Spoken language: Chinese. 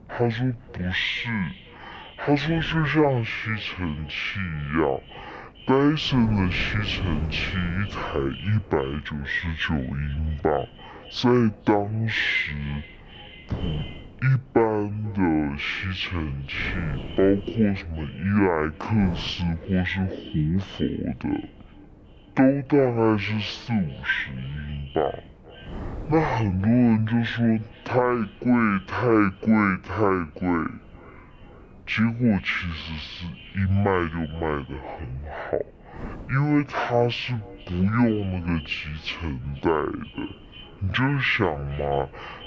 他说不是，他说就像吸尘器一样，戴森的吸尘器一台一百九十九英镑，在当时普一般的吸尘器，包括什么伊莱克斯或是胡佛的，都大概是四五十英镑。那很多人就说太贵，太贵，太贵。结果其实是一卖就卖的很好，因为它是不用那个集成袋的。你就想嘛，